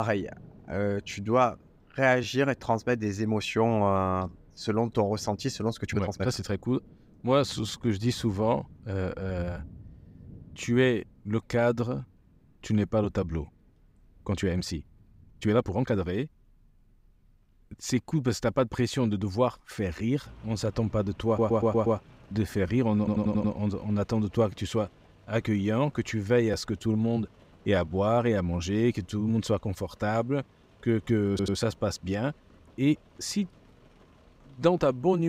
Euh, tu dois réagir et transmettre des émotions euh, selon ton ressenti, selon ce que tu veux ouais, transmettre. Là, c'est très cool. Moi, ce que je dis souvent, euh, euh, tu es le cadre, tu n'es pas le tableau quand tu es MC. Mmh. Tu es là pour encadrer. C'est cool parce que tu n'as pas de pression de devoir faire rire. On ne s'attend pas de toi de faire rire. On, on, on attend de toi que tu sois accueillant, que tu veilles à ce que tout le monde. Et à boire et à manger, que tout le monde soit confortable, que, que ça se passe bien. Et si dans ta bonne